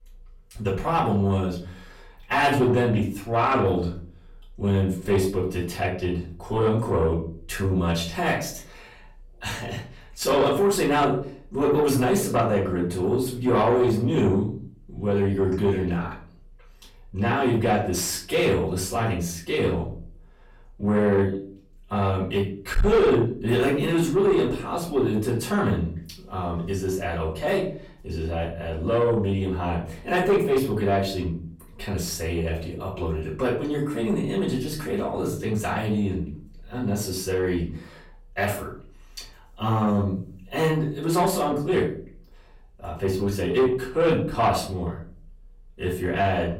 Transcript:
The problem was ads would then be throttled. When Facebook detected "quote unquote" too much text, so unfortunately now, what, what was nice about that grid tools, you always knew whether you were good or not. Now you've got this scale, the sliding scale, where um, it could like, and it was really impossible to determine: um, is this ad okay? Is this at low, medium, high? And I think Facebook could actually. Kind of say it after you uploaded it. But when you're creating the image, it just created all this anxiety and unnecessary effort. Um, And it was also unclear. Uh, Facebook would say it could cost more if your ad